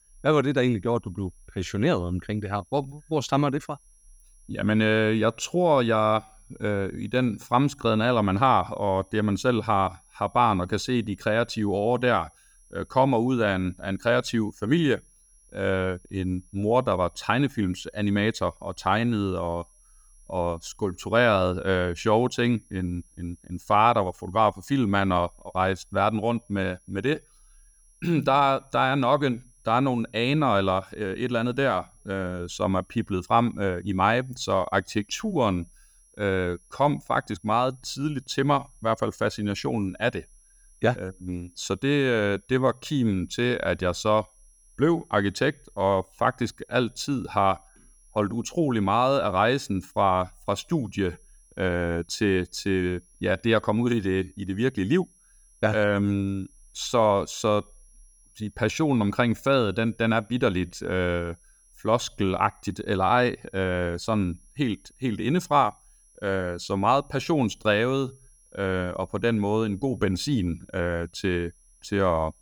hvad var det, der egentlig gjorde, at du blev passioneret omkring det her? Hvor, hvor stammer det fra? Jamen, øh, jeg tror, jeg øh, i den fremskredende alder, man har, og det, at man selv har, har barn og kan se de kreative år der, øh, kommer ud af en, af en kreativ familie. Øh, en mor, der var tegnefilmsanimator og tegnede og, og skulpturerede øh, sjove ting. En, en, en far, der var fotograf og filmmand og rejste verden rundt med, med det. Der, der er nok en der er nogle aner eller øh, et eller andet der, øh, som er piblet frem øh, i mig, så arkitekturen øh, kom faktisk meget tidligt til mig, i hvert fald fascinationen af det. Ja. Æm, så det, øh, det var kimen til, at jeg så blev arkitekt og faktisk altid har holdt utrolig meget af rejsen fra, fra studie øh, til, til ja, det at komme ud i det, i det virkelige liv. Ja. Æm, så så passionen omkring fadet, den, den er bitterligt øh, floskelagtigt eller ej, øh, sådan helt helt indefra. Øh, så meget passionsdrevet øh, og på den måde en god benzin øh, til, til at,